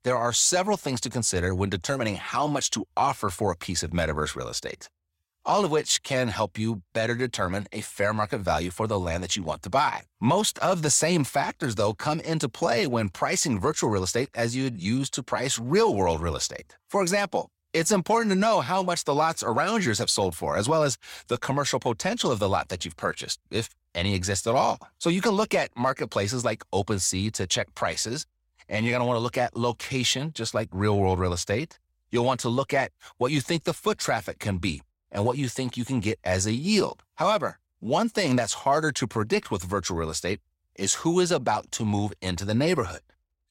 there are several things to consider when determining how much to offer for a piece of metaverse real estate. All of which can help you better determine a fair market value for the land that you want to buy. Most of the same factors though come into play when pricing virtual real estate as you'd use to price real world real estate. For example, it's important to know how much the lots around yours have sold for as well as the commercial potential of the lot that you've purchased, if any exists at all. So you can look at marketplaces like OpenSea to check prices and you're going to want to look at location just like real world real estate. You'll want to look at what you think the foot traffic can be and what you think you can get as a yield. However, one thing that's harder to predict with virtual real estate is who is about to move into the neighborhood.